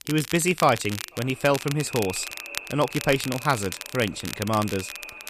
He was busy fighting when he fell from his horse, an occupational hazard for ancient commanders.